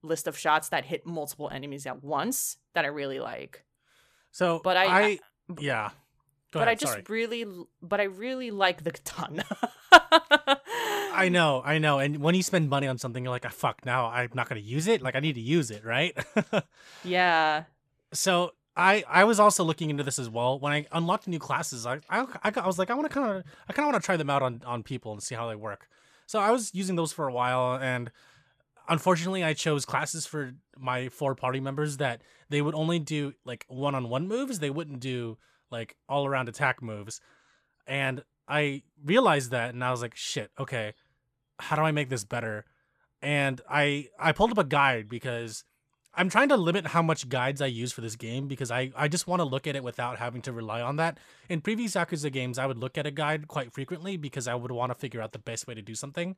list of shots that hit multiple enemies at once that I really like. So but I I yeah, b- yeah. Go but ahead. I Sorry. just really, but I really like the ton I know, I know. And when you spend money on something, you're like, oh, "Fuck! Now I'm not gonna use it. Like I need to use it, right?" yeah. So I, I was also looking into this as well when I unlocked new classes. I, I, I was like, I want to kind of, I kind of want to try them out on on people and see how they work. So I was using those for a while, and unfortunately, I chose classes for my four party members that they would only do like one-on-one moves. They wouldn't do like all around attack moves and i realized that and i was like shit okay how do i make this better and i i pulled up a guide because i'm trying to limit how much guides i use for this game because i i just want to look at it without having to rely on that in previous Yakuza games i would look at a guide quite frequently because i would want to figure out the best way to do something